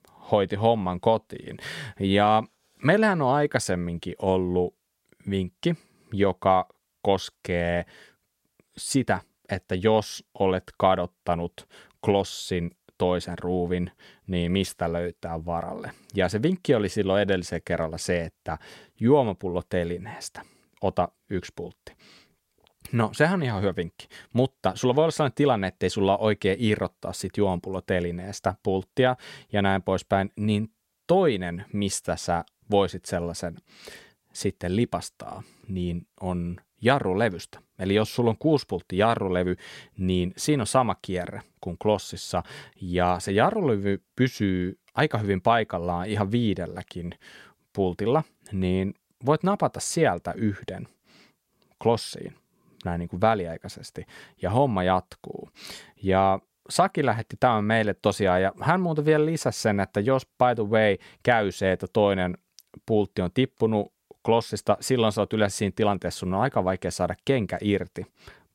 hoiti homman kotiin. Ja meillähän on aikaisemminkin ollut vinkki, joka koskee sitä, että jos olet kadottanut Klossin toisen ruuvin, niin mistä löytää varalle. Ja se vinkki oli silloin edellisen kerralla se, että juomapullotelineestä ota yksi pultti. No sehän on ihan hyvä vinkki, mutta sulla voi olla sellainen tilanne, että ei sulla ole oikein irrottaa sitten juomapullotelineestä pulttia ja näin poispäin. Niin toinen, mistä sä voisit sellaisen sitten lipastaa, niin on jarrulevystä. Eli jos sulla on kuusi pultti jarrulevy, niin siinä on sama kierre kuin klossissa. Ja se jarrulevy pysyy aika hyvin paikallaan ihan viidelläkin pultilla, niin voit napata sieltä yhden klossiin näin niin kuin väliaikaisesti. Ja homma jatkuu. Ja Saki lähetti tämän meille tosiaan. Ja hän muuten vielä lisäsi sen, että jos by the way käy se, että toinen pultti on tippunut, klossista, silloin sä oot yleensä siinä tilanteessa, sun on aika vaikea saada kenkä irti